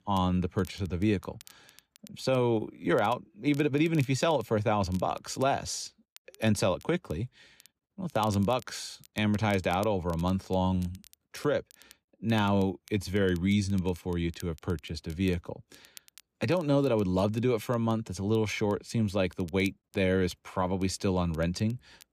on the purchase of the vehicle, so you 're out even but even if you sell it for a thousand bucks less and sell it quickly, a thousand bucks amortized out over a month long trip now it 's very reasonable for you to have purchased a vehicle i don 't know that I would love to do it for a month it 's a little short seems like the weight there is probably still on renting,